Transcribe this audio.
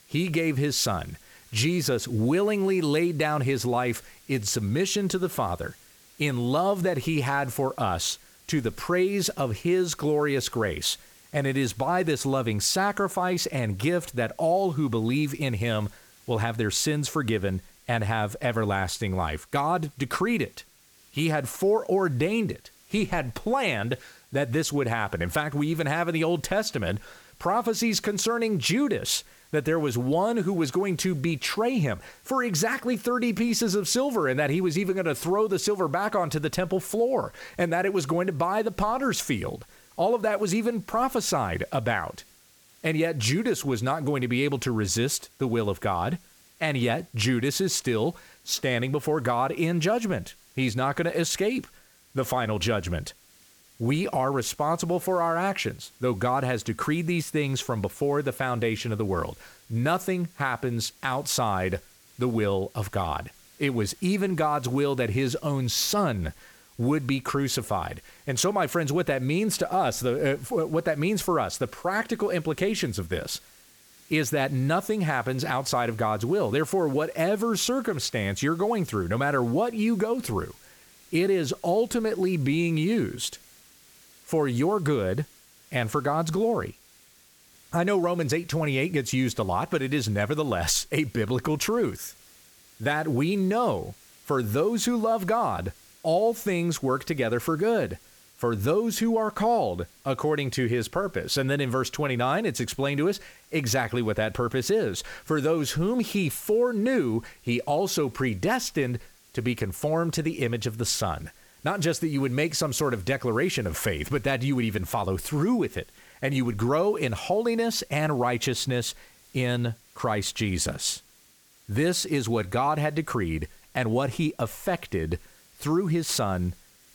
He gave his son. Jesus willingly laid down his life in submission to the Father, in love that he had for us. To the praise of His glorious grace, and it is by this loving sacrifice and gift that all who believe in Him will have their sins forgiven and have everlasting life. God decreed it, He had foreordained it. He had planned that this would happen. In fact, we even have in the Old Testament prophecies concerning Judas that there was one who was going to betray him for exactly 30 pieces of silver, and that he was even going to throw the silver back onto the temple floor, and that it was going to buy the potter's field. All of that was even prophesied about. And yet, Judas was not going to be able to resist the will of God. And yet, Judas is still standing before God in judgment. He's not going to escape the final judgment we are responsible for our actions though god has decreed these things from before the foundation of the world nothing happens outside the will of god it was even god's will that his own son would be crucified and so my friends what that means to us the, uh, what that means for us the practical implications of this is that nothing happens outside of god's will therefore whatever circumstance you're going through no matter what you go through it is ultimately being used for your good and for God's glory. I know Romans 8 28 gets used a lot, but it is nevertheless a biblical truth that we know for those who love God, all things work together for good, for those who are called according to his purpose. And then in verse 29, it's explained to us exactly what that purpose is. For those whom he foreknew, he also predestined. To be conformed to the image of the Son. Not just that you would make some sort of declaration of faith, but that you would even follow through with it, and you would grow in holiness and righteousness in Christ Jesus. This is what God had decreed and what He effected through His Son,